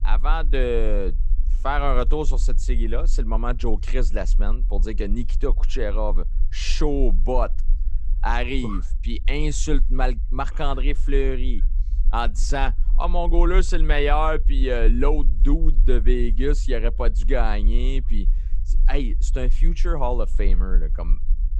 Avant de faire un retour sur cette série-là, c'est le moment de Joe Chris de la semaine pour dire que Nikita Kucherov, showbot, arrive, puis insulte Marc-André Fleury en disant Oh mon goleur, c'est le meilleur, puis euh, l'autre dude de Vegas, il n'aurait pas dû gagner. puis c'est, hey, c'est un future Hall of Famer, là, comme